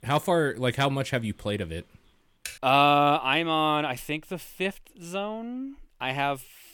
How far, like, how much have you played of it? Uh, I'm on, I think, the fifth zone. I have